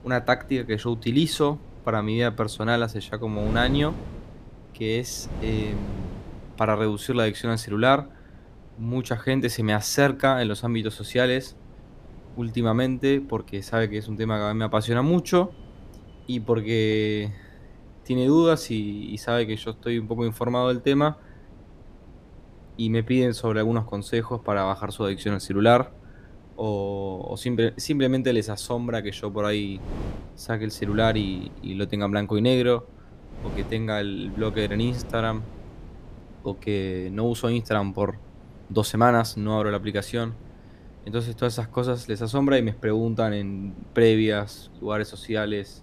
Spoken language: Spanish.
una táctica que yo utilizo para mi vida personal hace ya como un año, que es eh, para reducir la adicción al celular. Mucha gente se me acerca en los ámbitos sociales últimamente porque sabe que es un tema que a mí me apasiona mucho y porque tiene dudas y, y sabe que yo estoy un poco informado del tema y me piden sobre algunos consejos para bajar su adicción al celular o, o simple, simplemente les asombra que yo por ahí saque el celular y, y lo tenga en blanco y negro o que tenga el bloqueo en Instagram o que no uso Instagram por dos semanas, no abro la aplicación, entonces todas esas cosas les asombra y me preguntan en previas, lugares sociales,